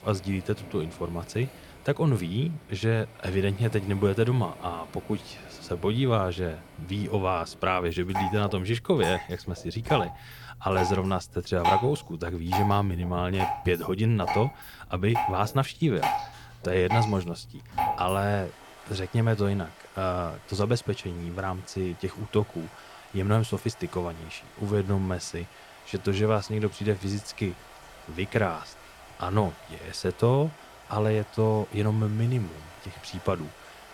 a sdílíte tuto informaci, tak on ví, že evidentně teď nebudete doma. A pokud se podívá, že ví o vás, právě že bydlíte na tom Žižkově, jak jsme si říkali, ale zrovna jste třeba v Rakousku, tak ví, že má minimálně pět hodin na to, aby vás navštívil. To je jedna z možností. Ale. Řekněme to jinak: to zabezpečení v rámci těch útoků je mnohem sofistikovanější. Uvědomme si, že to, že vás někdo přijde fyzicky vykrást, ano, děje se to, ale je to jenom minimum těch případů.